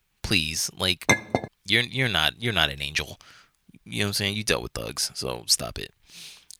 Please, like, you're you're not you're not an angel. You know what I'm saying? You dealt with thugs, so stop it.